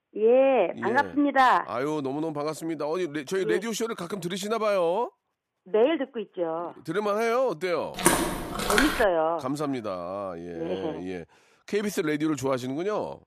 예, 반갑습니다. 예. 아유, 너무너무 반갑습니다. 어제 저희 예. 라디오쇼를 가끔 들으시나봐요. 매일 듣고 있죠. 들을만 해요? 어때요? 재밌어요. 감사합니다. 예. 예. 예. KBS 라디오를 좋아하시는군요?